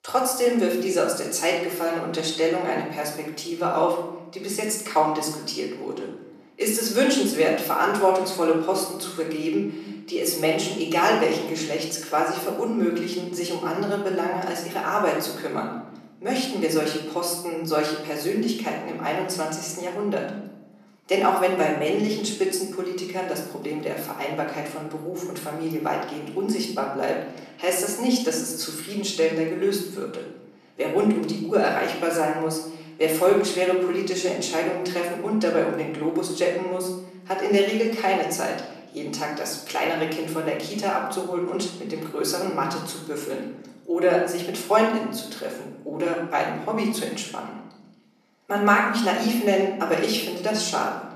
Trotzdem wirft diese aus der Zeit gefallene Unterstellung eine Perspektive auf, die bis jetzt kaum diskutiert wurde. Ist es wünschenswert, verantwortungsvolle Posten zu vergeben, die es Menschen, egal welchen Geschlechts, quasi verunmöglichen, sich um andere Belange als ihre Arbeit zu kümmern? Möchten wir solche Posten, solche Persönlichkeiten im 21. Jahrhundert? Denn auch wenn bei männlichen Spitzenpolitikern das Problem der Vereinbarkeit von Beruf und Familie weitgehend unsichtbar bleibt, heißt das nicht, dass es zufriedenstellender gelöst würde. Wer rund um die Uhr erreichbar sein muss, wer folgenschwere politische Entscheidungen treffen und dabei um den Globus jetten muss, hat in der Regel keine Zeit, jeden Tag das kleinere Kind von der Kita abzuholen und mit dem größeren Mathe zu büffeln oder sich mit FreundInnen zu treffen oder bei einem Hobby zu entspannen. Man mag mich naiv nennen, aber ich finde das schade